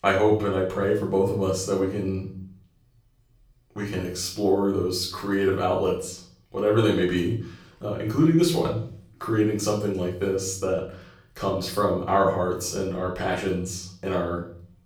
I hope and I pray for both of us that we can we can explore those creative outlets, whatever they may be, uh, including this one, creating something like this that comes from our hearts and our passions and our